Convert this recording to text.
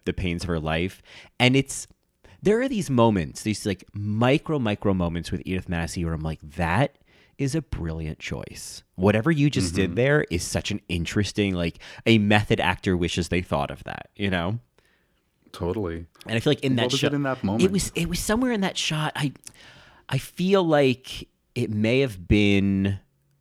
the pains of her life and it's there are these moments these like micro micro moments with edith massey where i'm like that is a brilliant choice whatever you just mm-hmm. did there is such an interesting like a method actor wishes they thought of that you know totally and i feel like in what that shot in that moment it was it was somewhere in that shot i i feel like it may have been